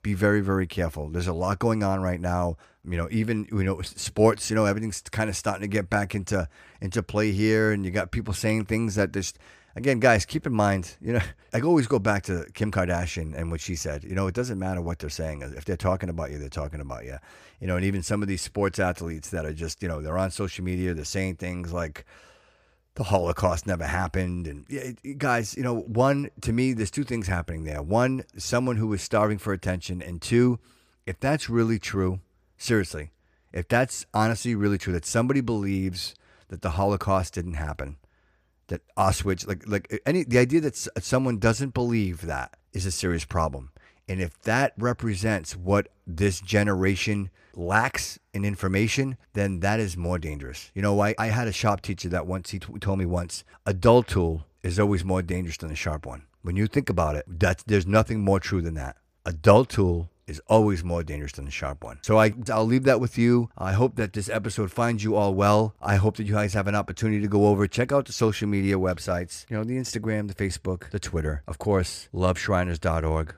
Be very, very careful. There's a lot going on right now. You know, even you know sports. You know, everything's kind of starting to get back into into play here, and you got people saying things that just again, guys, keep in mind. You know, I always go back to Kim Kardashian and what she said. You know, it doesn't matter what they're saying if they're talking about you, they're talking about you. You know, and even some of these sports athletes that are just you know they're on social media, they're saying things like the Holocaust never happened. And guys, you know, one to me, there's two things happening there. One, someone who is starving for attention, and two, if that's really true. Seriously, if that's honestly really true that somebody believes that the Holocaust didn't happen, that Auschwitz like, like any the idea that someone doesn't believe that is a serious problem. And if that represents what this generation lacks in information, then that is more dangerous. You know I, I had a shop teacher that once he t- told me once, a dull tool is always more dangerous than a sharp one. When you think about it, that's, there's nothing more true than that. A dull tool is always more dangerous than the sharp one. So I, I'll leave that with you. I hope that this episode finds you all well. I hope that you guys have an opportunity to go over, check out the social media websites, you know, the Instagram, the Facebook, the Twitter. Of course, loveshriners.org.